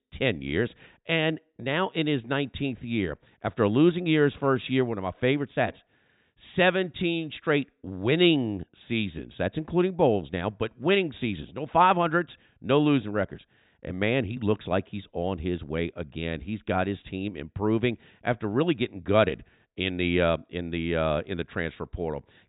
ten years, and now in his 19th year. After a losing year, his first year, one of my favorite sets. 17 straight winning seasons. That's including bowls now, but winning seasons, no 500s, no losing records. And man, he looks like he's on his way again. He's got his team improving after really getting gutted in the uh, in the uh, in the transfer portal.